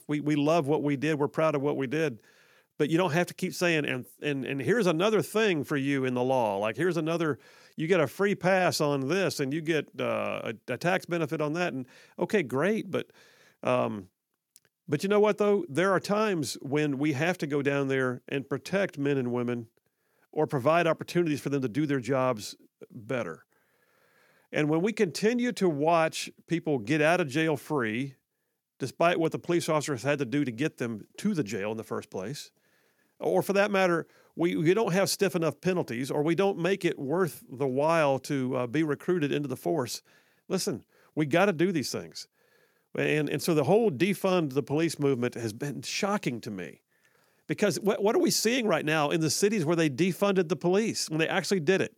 We, we love what we did. We're proud of what we did. But you don't have to keep saying, and, and, and here's another thing for you in the law. Like, here's another, you get a free pass on this and you get uh, a, a tax benefit on that. And okay, great. But, um, but you know what, though? There are times when we have to go down there and protect men and women or provide opportunities for them to do their jobs better. And when we continue to watch people get out of jail free, despite what the police officers had to do to get them to the jail in the first place, or for that matter, we, we don't have stiff enough penalties or we don't make it worth the while to uh, be recruited into the force, listen, we got to do these things. And, and so the whole defund the police movement has been shocking to me. Because what are we seeing right now in the cities where they defunded the police when they actually did it?